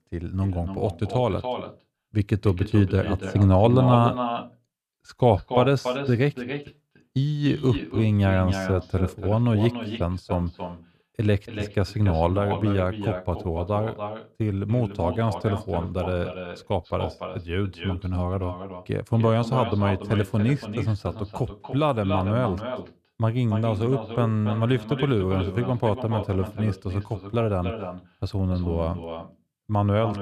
till någon gång på 80-talet, vilket då betyder att signalerna skapades direkt i uppringarens telefon och gick sen som elektriska signaler via koppartrådar till mottagarens telefon där det skapades ett ljud som man kunde höra. Då. Från början så hade man ju telefonister som satt och kopplade manuellt. Man ringde alltså upp en, man lyfte på luren, och så fick man prata med en telefonist och så kopplade den personen då manuellt